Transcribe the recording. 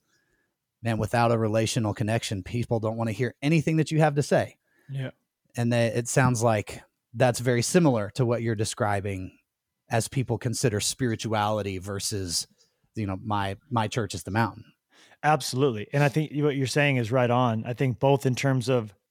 man, without a relational connection, people don't want to hear anything that you have to say. Yeah. And they, it sounds like that's very similar to what you're describing as people consider spirituality versus, you know, my, my church is the mountain. Absolutely. And I think what you're saying is right on, I think both in terms of